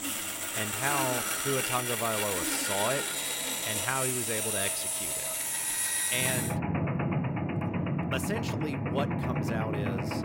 and how Tua Tonga Vailoa saw it and how he was able to execute it. And essentially, what comes out is.